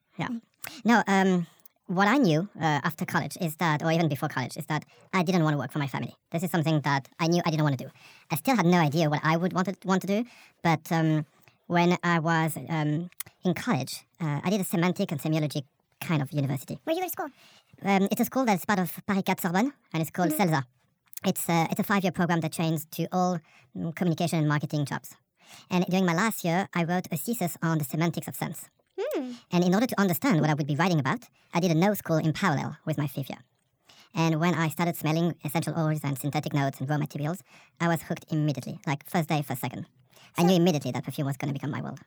Yeah. Okay. No, um, what I knew uh, after college is that, or even before college, is that I didn't want to work for my family. This is something that I knew I didn't want to do. I still had no idea what I would want to, want to do. But um, when I was um, in college, uh, i did a semantic and semiology kind of university where did you go to school um, it's a school that's part of paris Cat sorbonne and it's called mm-hmm. CELSA. It's a, it's a five-year program that trains to all communication and marketing jobs and during my last year i wrote a thesis on the semantics of sense mm. and in order to understand what i would be writing about i did a no school in parallel with my fifth year And when I started smelling essential oils and synthetic notes and raw materials, I was hooked immediately. Like, first day, first second. I knew immediately that perfume was going to become my world.